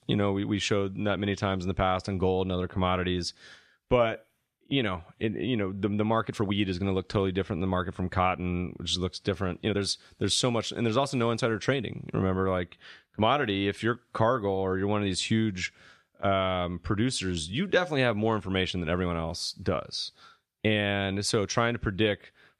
You know, we we showed that many times in the past on gold and other commodities, but you know, it, you know the the market for weed is going to look totally different than the market from cotton, which looks different. You know, there's there's so much, and there's also no insider trading. Remember, like commodity, if you're cargo or you're one of these huge um, producers, you definitely have more information than everyone else does. And so, trying to predict